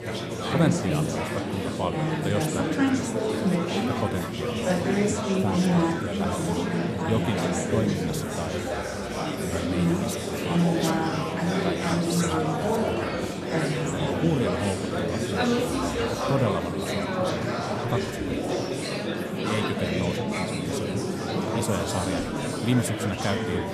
potentiaalia olisi vaikka kuinka paljon, mutta jostain syystä se, sitä potentiaalia ei niinku päästä oikein lähellekään. jokin sinne toiminnassa tai, tai meiningissä tai aatteissa tai, tai ihmisissä mättää siten, että että niin kuin hurjan houkutteleva puolue, joka on niin kuin todella monella suomalaisella se kakkosvaihtoehto, niin ei kykene nousemaan sinne isojen, isojen sarjaan. viime syksynä käytiin